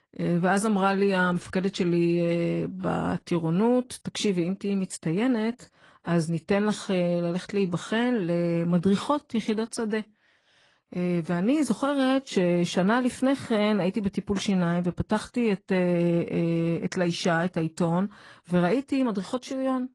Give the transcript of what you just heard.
ואז אמרה לי המפקדת שלי uh, בטירונות תקשיבי אם תהיי מצטיינת אז ניתן לך uh, ללכת להיבחן למדריכות יחידות שדה. Uh, ואני זוכרת ששנה לפני כן הייתי בטיפול שיניים ופתחתי את, uh, uh, את לאישה את העיתון וראיתי מדריכות שריון.